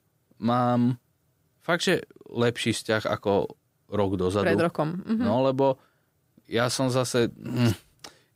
mám fakt, že lepší vzťah ako rok dozadu. Pred rokom. Mm-hmm. No lebo ja som zase... Hm,